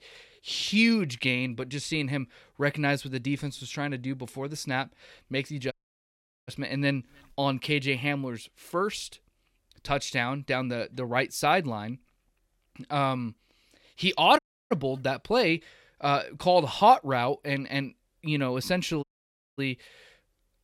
huge gain, but just seeing him recognize what the defense was trying to do before the snap, make the adjustment, and then on KJ Hamler's first touchdown down the, the right sideline. Um he audibled that play, uh, called hot route, and and you know essentially